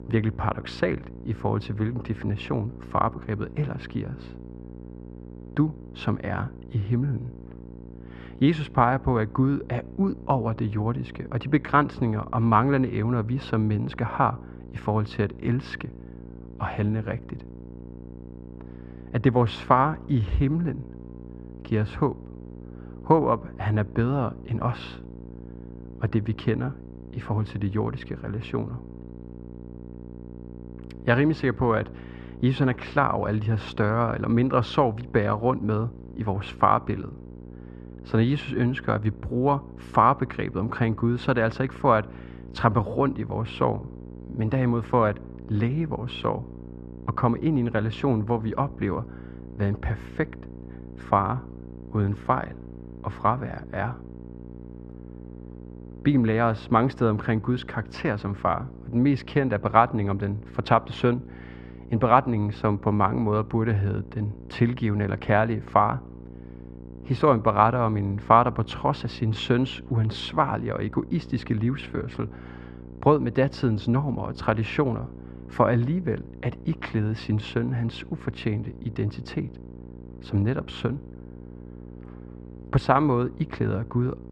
Virkelig paradoxalt i forhold til hvilken definition farbegrebet ellers giver os. Du som er i himlen. Jesus peger på, at Gud er ud over det jordiske og de begrænsninger og manglende evner, vi som mennesker har i forhold til at elske og handle rigtigt. At det er vores far i himlen giver os håb. Håb om, at han er bedre end os og det vi kender i forhold til de jordiske relationer. Jeg er rimelig sikker på, at Jesus er klar over alle de her større eller mindre sorg, vi bærer rundt med i vores farbillede. Så når Jesus ønsker, at vi bruger farbegrebet omkring Gud, så er det altså ikke for at trampe rundt i vores sorg, men derimod for at læge vores sorg og komme ind i en relation, hvor vi oplever, hvad en perfekt far uden fejl og fravær er. Bim lærer os mange steder omkring Guds karakter som far. Og den mest kendte er beretningen om den fortabte søn. En beretning, som på mange måder burde have den tilgivende eller kærlige far. Historien beretter om en far, der på trods af sin søns uansvarlige og egoistiske livsførsel, brød med datidens normer og traditioner, for alligevel at iklæde sin søn hans ufortjente identitet som netop søn. På samme måde iklæder Gud